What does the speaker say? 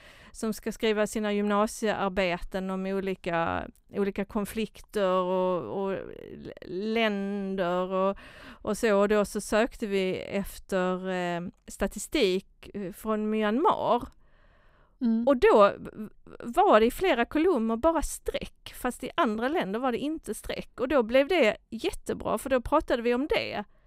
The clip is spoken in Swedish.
som ska skriva sina gymnasiearbeten om olika, olika konflikter och, och länder och, och så. Och då så sökte vi efter eh, statistik från Myanmar. Mm. Och då var det i flera kolumner bara streck fast i andra länder var det inte streck. Och då blev det jättebra, för då pratade vi om det.